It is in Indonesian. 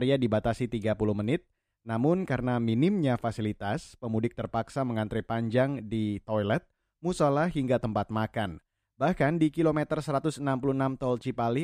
dibatasi 30 menit, namun karena minimnya fasilitas, pemudik terpaksa mengantre panjang di toilet, musola hingga tempat makan. Bahkan di kilometer 166 tol Cipali,